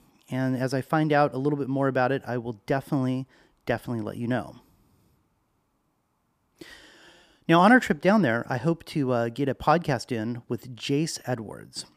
and as i find out a little bit more about it i will definitely definitely let you know now on our trip down there i hope to uh, get a podcast in with jace edwards